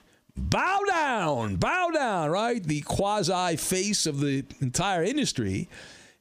Bow down, bow down, right—the quasi face of the entire